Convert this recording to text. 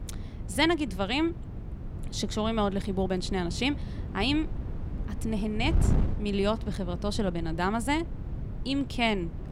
זה נגיד דברים שקשורים מאוד לחיבור בין שני אנשים. האם... את נהנית מלהיות בחברתו של הבן אדם הזה? אם כן,